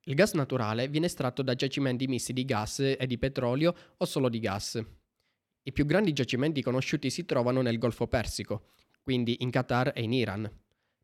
Il gas naturale viene estratto da giacimenti misti di gas e di petrolio o solo di gas. I più grandi giacimenti conosciuti si trovano nel Golfo Persico, quindi in Qatar e in Iran.